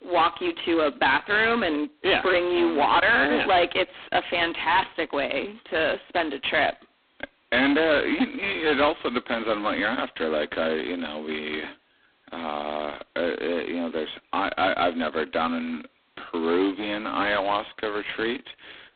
walk you to a bathroom and yeah. bring you water. Yeah. Like it's a fantastic way to spend a trip. And uh, you, you, it also depends on what you're after. Like I, you know, we, uh, uh, you know, there's I. I I've never done a Peruvian ayahuasca retreat,